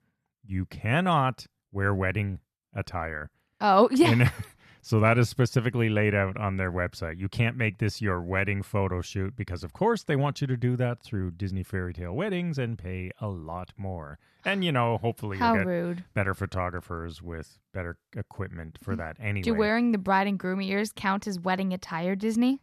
you cannot wear wedding attire. Oh, yeah. You know, so that is specifically laid out on their website. You can't make this your wedding photo shoot because of course they want you to do that through Disney fairy tale weddings and pay a lot more. And you know, hopefully get better photographers with Better equipment for that anyway. Do you wearing the bride and groom ears count as wedding attire, Disney?